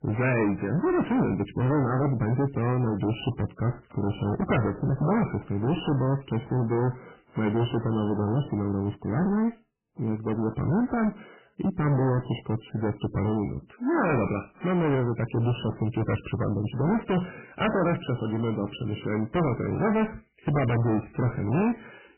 zejdzie. Zobaczymy, być może nawet będzie to najdłuższy podcast, który się ukaże. W sumie chyba już jest najdłuższy, bo wcześniej był najdłuższy ten o wydolności neuromuskularnej, jak dobrze pamiętam. I tam było coś ko 30 paru minut. No ale dobra, mam nadzieję, że takie dłuższe odcinki też przybadą Ci do gustu. A teraz przechodzimy do przemyśleń pozatreningowych. Chyba będzie ich trochę mniej